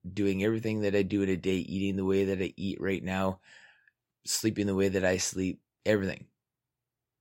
doing everything that I do in a day, eating the way that I eat right now, sleeping the way that I sleep, everything?